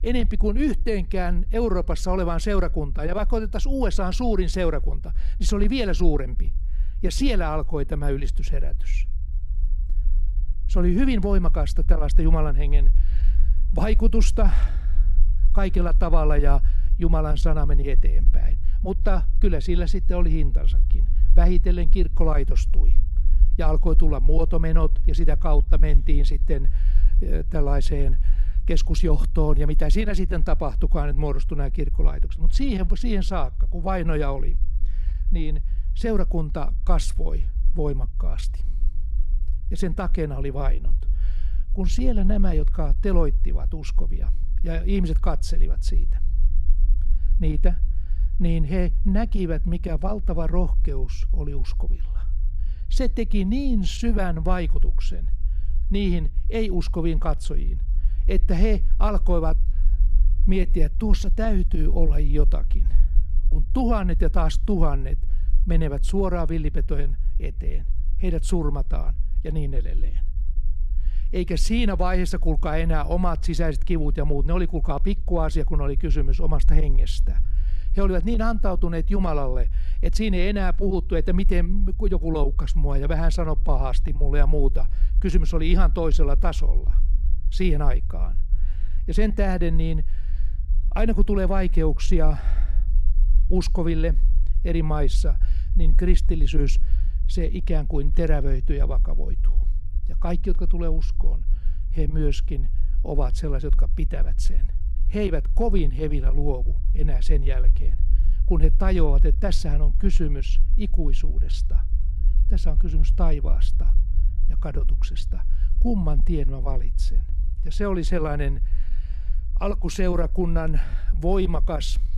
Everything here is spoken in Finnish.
Enempi kuin yhteenkään Euroopassa olevaan seurakuntaan. Ja vaikka otettaisiin USA on suurin seurakunta, niin se oli vielä suurempi. Ja siellä alkoi tämä ylistysherätys. Se oli hyvin voimakasta tällaista Jumalan hengen vaikutusta kaikella tavalla ja Jumalan sana meni eteenpäin. Mutta kyllä sillä sitten oli hintansakin. Vähitellen kirkko laitostui. Ja alkoi tulla muotomenot ja sitä kautta mentiin sitten tällaiseen keskusjohtoon. Ja mitä siinä sitten tapahtukaan, että muodostui nämä kirkkolaitokset. Mutta siihen, siihen saakka, kun vainoja oli, niin seurakunta kasvoi voimakkaasti. Ja sen takena oli vainot. Kun siellä nämä, jotka teloittivat uskovia, ja ihmiset katselivat siitä niitä, niin he näkivät, mikä valtava rohkeus oli uskovilla se teki niin syvän vaikutuksen niihin ei-uskoviin katsojiin, että he alkoivat miettiä, että tuossa täytyy olla jotakin. Kun tuhannet ja taas tuhannet menevät suoraan villipetojen eteen, heidät surmataan ja niin edelleen. Eikä siinä vaiheessa kulkaa enää omat sisäiset kivut ja muut. Ne oli kulkaa pikkua asia, kun oli kysymys omasta hengestä. He olivat niin antautuneet Jumalalle, että siinä ei enää puhuttu, että miten joku loukkasi mua ja vähän sanoi pahasti mulle ja muuta. Kysymys oli ihan toisella tasolla siihen aikaan. Ja sen tähden, niin aina kun tulee vaikeuksia uskoville eri maissa, niin kristillisyys se ikään kuin terävöityy ja vakavoituu. Ja kaikki, jotka tulee uskoon, he myöskin ovat sellaisia, jotka pitävät sen he eivät kovin hevillä luovu enää sen jälkeen, kun he tajuavat, että tässähän on kysymys ikuisuudesta. Tässä on kysymys taivaasta ja kadotuksesta. Kumman tien mä valitsen? Ja se oli sellainen alkuseurakunnan voimakas,